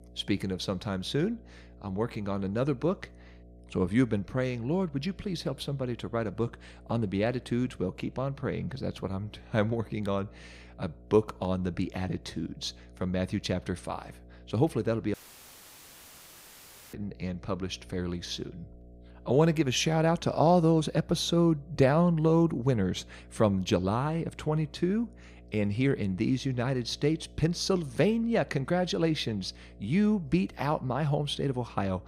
Speaking of sometime soon, I'm working on another book. So if you've been praying, Lord, would you please help somebody to write a book on the Beatitudes? Well keep on praying because that's what I'm I'm working on. A book on the Beatitudes from Matthew chapter five. So, hopefully, that'll be a written and published fairly soon. I want to give a shout out to all those episode download winners from July of 22 and here in these united states, pennsylvania, congratulations. you beat out my home state of ohio